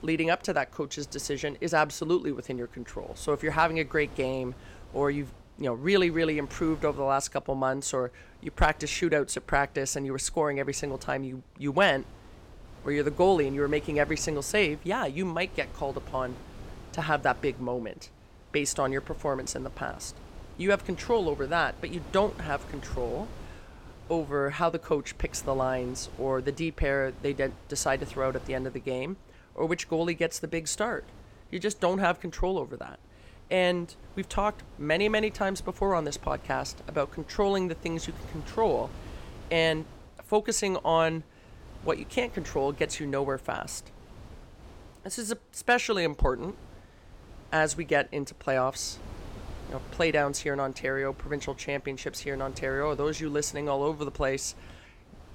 leading up to that coach's decision is absolutely within your control. So if you're having a great game or you've you know really, really improved over the last couple months, or you practice shootouts at practice and you were scoring every single time you you went, or you're the goalie and you were making every single save, yeah, you might get called upon to have that big moment. Based on your performance in the past, you have control over that, but you don't have control over how the coach picks the lines or the D pair they de- decide to throw out at the end of the game or which goalie gets the big start. You just don't have control over that. And we've talked many, many times before on this podcast about controlling the things you can control and focusing on what you can't control gets you nowhere fast. This is especially important as we get into playoffs you know playdowns here in ontario provincial championships here in ontario or those of you listening all over the place